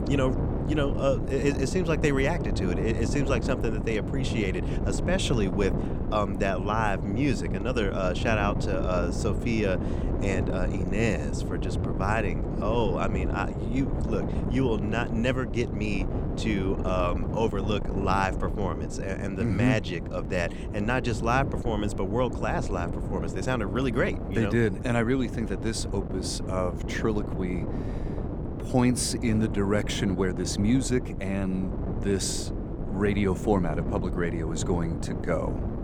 you know, you know, uh, it, it seems like they reacted to it. it. It seems like something that they appreciated, especially with um, that live music. another uh, shout out to uh, sophia and uh, inez for just providing, oh, i mean, I, you, look, you will not never get me to um, overlook live performance and, and the mm-hmm. magic of that. and not just live performance, but world-class live performance. they sounded really great. they know? did. and i really think that this opus of triloquy points in the direction where this music and this radio format of public radio is going to go.